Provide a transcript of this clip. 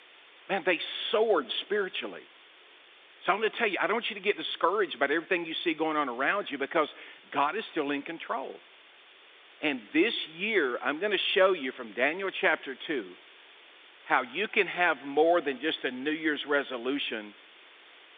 man they soared spiritually so i'm going to tell you i don't want you to get discouraged about everything you see going on around you because god is still in control and this year, I'm going to show you from Daniel chapter 2 how you can have more than just a New Year's resolution.